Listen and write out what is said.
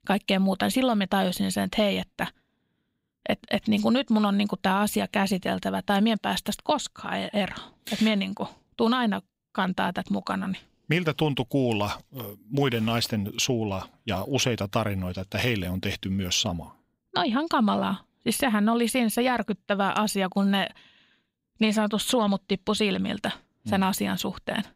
kaikkea muuta. Ja silloin me tajusin sen, että hei, että et, et niin nyt mun on niin tämä asia käsiteltävä tai mien päästä koskaan ero. Että niin tuun aina kantaa tätä mukana. Miltä tuntui kuulla muiden naisten suulla ja useita tarinoita, että heille on tehty myös sama. No ihan kamalaa. Siis sehän oli siinä se järkyttävä asia, kun ne niin sanottu suomut tippu silmiltä sen mm. asian suhteen.